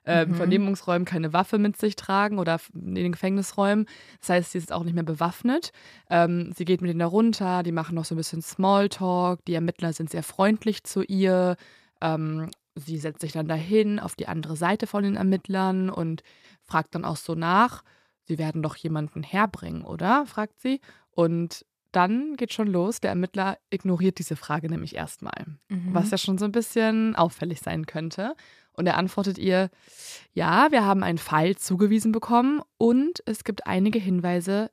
Mhm. Vernehmungsräumen keine Waffe mit sich tragen oder in den Gefängnisräumen. Das heißt, sie ist auch nicht mehr bewaffnet. Ähm, Sie geht mit denen da runter, die machen noch so ein bisschen Smalltalk. Die Ermittler sind sehr freundlich zu ihr. Ähm, Sie setzt sich dann dahin auf die andere Seite von den Ermittlern und fragt dann auch so nach. Sie werden doch jemanden herbringen, oder? Fragt sie. Und dann geht schon los der Ermittler ignoriert diese Frage nämlich erstmal mhm. was ja schon so ein bisschen auffällig sein könnte und er antwortet ihr ja wir haben einen Fall zugewiesen bekommen und es gibt einige Hinweise